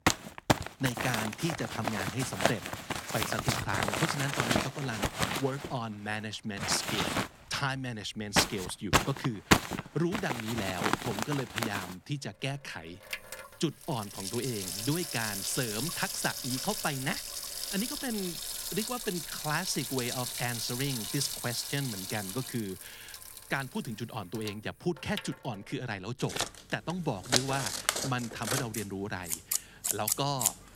ในการที่จะทำงานให้สำเร็จไปซะทุกครั้งเพราะฉะนั้นตอนนี้เขาก็าลัง work on management skills time management skills อยู่ก็คือรู้ดังนี้แล้วผมก็เลยพยายามที่จะแก้ไขจุดอ่อนของตัวเองด้วยการเสริมทักษะนี้เข้าไปนะอันนี้ก็เป็นเรียกว่าเป็น classic way of answering this question เหมือนกันก็คือการพูดถึงจุดอ่อนตัวเองอย่าพูดแค่จุดอ่อนคืออะไรแล้วจบแต่ต้องบอกด้วยว่ามันทำให้เราเรียนรู้อะไรแล้วกเ